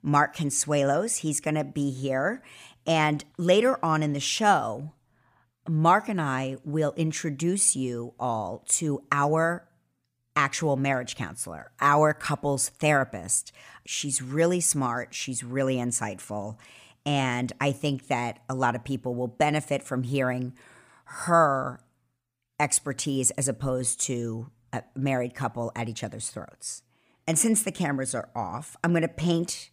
Mark Consuelos. He's going to be here. And later on in the show, Mark and I will introduce you all to our actual marriage counselor, our couple's therapist. She's really smart. She's really insightful. And I think that a lot of people will benefit from hearing her expertise as opposed to. A married couple at each other's throats. And since the cameras are off, I'm gonna paint